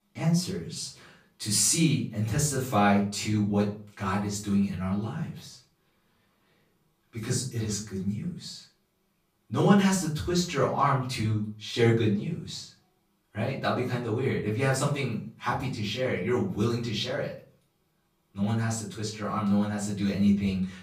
answers to see and testify to what god is doing in our lives because it is good news no one has to twist your arm to share good news right that'll be kind of weird if you have something happy to share you're willing to share it no one has to twist your arm no one has to do anything